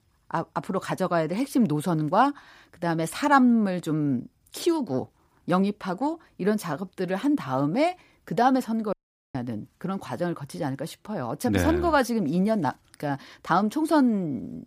앞으로 가져가야 될 핵심 노선과 그다음에 사람을 좀 키우고 영입하고 이런 작업들을 한 다음에 그다음에 선거를 준비하는 그런 과정을 거치지 않을까 싶어요. 어차피 네. 선거가 지금 2년 나그니까 다음